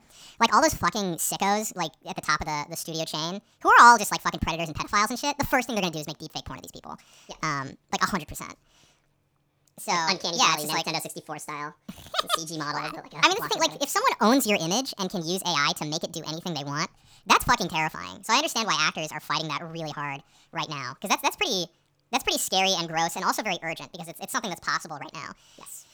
like all those fucking sickos like at the top of the the studio chain who are all just like fucking predators and pedophiles and shit? The first thing they're going to do is make deep fake porn of these people. Yeah. Um, like 100%. So. Like uncanny Valley, yeah, Nintendo like, 64 style a CG model. like a I mean, that's blocking. the thing. Like, yeah. if someone owns your image and can use AI to make it do anything they want, that's fucking terrifying. So I understand why actors are fighting that really hard right now. Because that's, that's pretty. That's pretty scary and gross, and also very urgent because it's it's something that's possible right now. Yes,